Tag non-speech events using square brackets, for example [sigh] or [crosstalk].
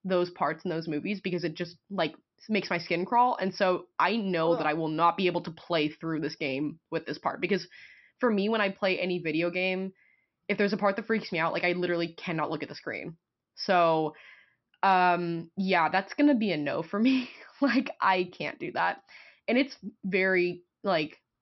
those parts in those movies because it just like makes my skin crawl and so i know oh. that i will not be able to play through this game with this part because for me when i play any video game if there's a part that freaks me out like i literally cannot look at the screen so um yeah that's going to be a no for me [laughs] like i can't do that and it's very like